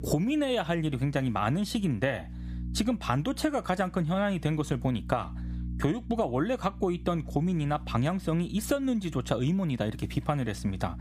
고민해야 할 일이 굉장히 많은 시기인데 지금 반도체가 가장 큰 현안이 된 것을 보니까 교육부가 원래 갖고 있던 고민이나 방향성이 있었는지조차 의문이다 이렇게 비판을 했습니다.